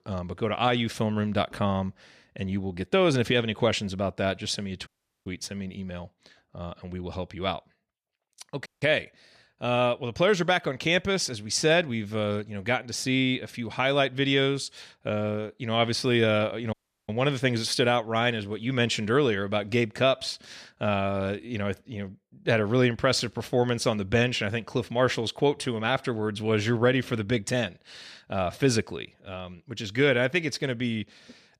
Um, but go to iufilmroom.com and you will get those. And if you have any questions about that, just send me a tweet, send me an email, uh, and we will help you out. Okay. Uh, well, the players are back on campus. As we said, we've uh, you know gotten to see a few highlight videos. Uh, you know, obviously, uh, you know one of the things that stood out, Ryan, is what you mentioned earlier about Gabe Cups. Uh, you know, you know, had a really impressive performance on the bench, and I think Cliff Marshall's quote to him afterwards was, "You're ready for the Big Ten, uh, physically," um, which is good. And I think it's going to be.